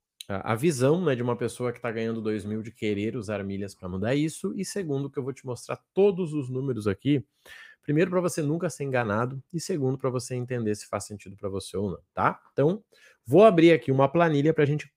a, a visão, né, de uma pessoa que tá ganhando dois mil de querer usar milhas para mudar isso. E segundo, que eu vou te mostrar todos os números aqui. Primeiro, para você nunca ser enganado. E segundo, para você entender se faz sentido para você ou não. tá? Então, vou abrir aqui uma planilha para a gente